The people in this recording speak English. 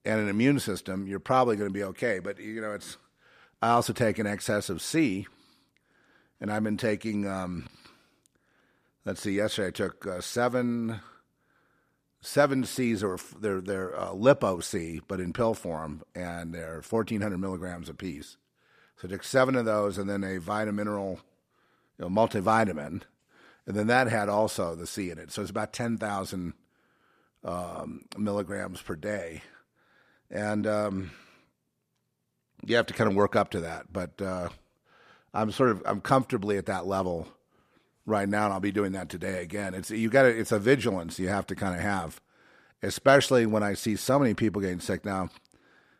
and an immune system, you're probably going to be okay. But, you know, it's, I also take an excess of C and I've been taking, um, let's see, yesterday I took, uh, seven, seven C's or they're, they're, uh, lipo C, but in pill form and they're 1400 milligrams apiece. So I took seven of those and then a vitamin mineral, you know, multivitamin, and then that had also the C in it. So it's about 10,000, um, milligrams per day. And, um, you have to kind of work up to that, but, uh, I'm sort of I'm comfortably at that level right now, and I'll be doing that today again. It's you got It's a vigilance you have to kind of have, especially when I see so many people getting sick. Now,